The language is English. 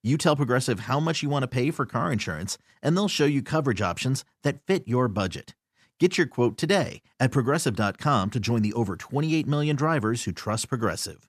You tell Progressive how much you want to pay for car insurance, and they'll show you coverage options that fit your budget. Get your quote today at progressive.com to join the over 28 million drivers who trust Progressive.